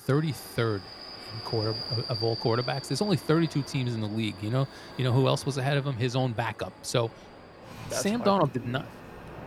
33rd in quarter of all quarterbacks. There's only 32 teams in the league. You know, you know who else was ahead of him? His own backup. So That's Sam Donald did not.